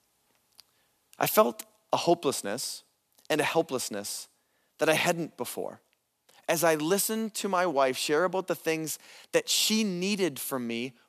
I felt a hopelessness and a helplessness that I hadn't before. As I listened to my wife share about the things that she needed from me